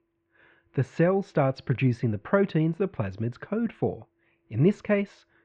the cell starts producing the proteins the plasmids code for, in this case,